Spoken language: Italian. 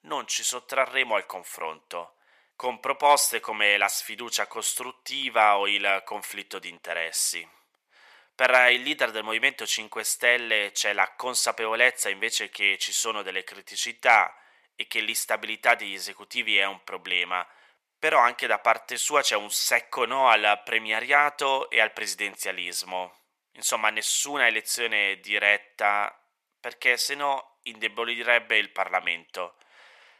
Non ci sottrarremo al confronto, con proposte come la sfiducia costruttiva o il conflitto di interessi. Per il leader del Movimento 5 Stelle c'è la consapevolezza invece che ci sono delle criticità e che l'instabilità degli esecutivi è un problema, però anche da parte sua c'è un secco no al premiariato e al presidenzialismo. Insomma, nessuna elezione diretta perché se no indebolirebbe il Parlamento.